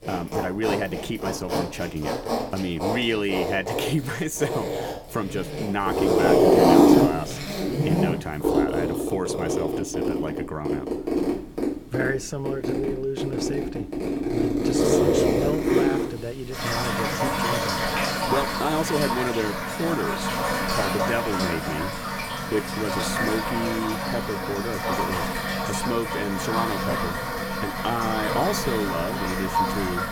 um, that I really had to keep myself from chugging it. I mean, really had to keep myself from just knocking back a 10 ounce glass in no time flat. I had to force myself to sip it like a grown up. Very similar to the illusion of safety. I mean, just such well crafted that you just wanted to keep drinking. Well, I also had one of their porters called The Devil Made Me, which was a smoky pepper porter. I think it was a smoked and serrano pepper. And I also love, in addition to